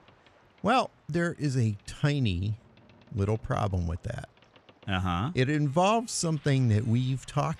Well, there is a tiny little problem with that. Uh huh. It involves something that we've